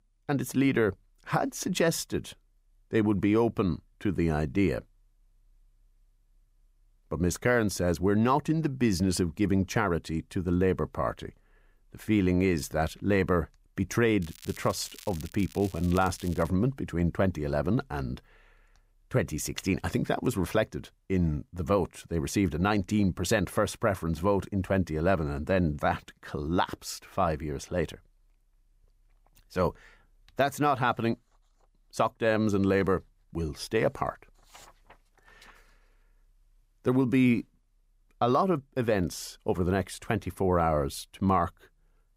and its leader had suggested they would be open to the idea. But Ms. Kern says we're not in the business of giving charity to the Labour Party. The feeling is that Labour betrayed the trust of the people when last in government between 2011 and 2016. I think that was reflected in the vote. They received a 19% first preference vote in 2011, and then that collapsed five years later. So that's not happening. Soc Dems and Labour will stay apart there will be a lot of events over the next 24 hours to mark